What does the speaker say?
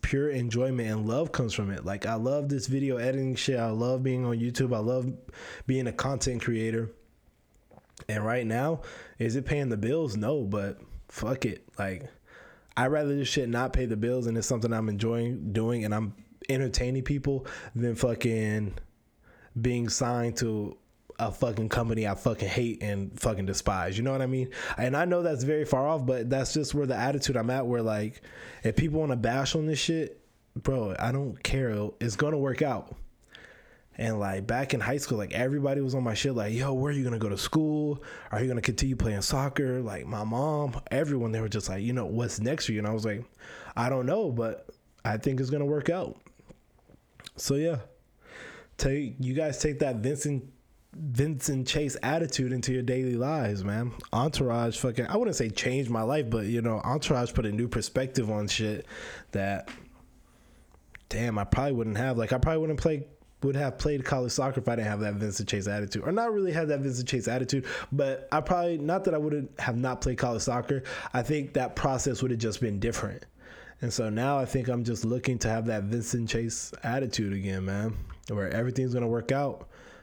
pure enjoyment and love comes from it. Like, I love this video editing shit. I love being on YouTube. I love being a content creator. And right now, is it paying the bills? No, but fuck it. Like, I'd rather this shit not pay the bills, and it's something I'm enjoying doing, and I'm. Entertaining people than fucking being signed to a fucking company I fucking hate and fucking despise. You know what I mean? And I know that's very far off, but that's just where the attitude I'm at. Where, like, if people want to bash on this shit, bro, I don't care. It's going to work out. And, like, back in high school, like, everybody was on my shit, like, yo, where are you going to go to school? Are you going to continue playing soccer? Like, my mom, everyone, they were just like, you know, what's next for you? And I was like, I don't know, but I think it's going to work out. So yeah, take you guys take that Vincent Vincent Chase attitude into your daily lives, man. Entourage fucking I wouldn't say changed my life, but you know, Entourage put a new perspective on shit that damn, I probably wouldn't have. Like I probably wouldn't play would have played college soccer if I didn't have that Vincent Chase attitude. Or not really have that Vincent Chase attitude, but I probably not that I wouldn't have not played college soccer. I think that process would have just been different. And so now I think I'm just looking to have that Vincent Chase attitude again, man. Where everything's going to work out